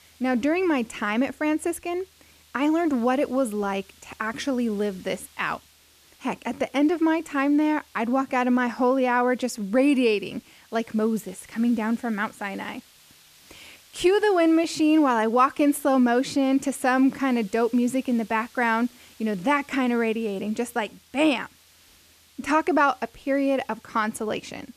Now, during my time at Franciscan, I learned what it was like to actually live this out. Heck, at the end of my time there, I'd walk out of my holy hour just radiating like Moses coming down from Mount Sinai. Cue the wind machine while I walk in slow motion to some kind of dope music in the background, you know, that kind of radiating, just like bam. Talk about a period of consolation.